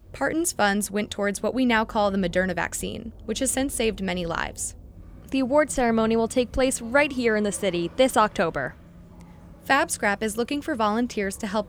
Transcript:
parton's funds went towards what we now call the moderna vaccine which has since saved many lives the award ceremony will take place right here in the city this october FabScrap is looking for volunteers to help